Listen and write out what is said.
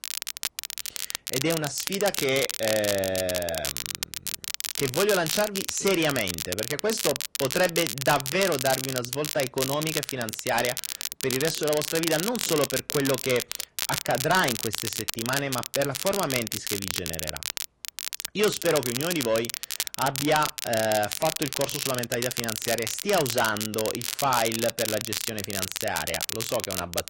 Ed è una sfida che. Eh, che voglio lanciarvi seriamente perché questo potrebbe davvero darvi una svolta economica e finanziaria per il resto della vostra vita, non solo per quello che accadrà in queste settimane, ma per la forma mentis che vi genererà. Io spero che ognuno di voi abbia eh, fatto il corso sulla mentalità finanziaria e stia usando il file per la gestione finanziaria. Lo so che è una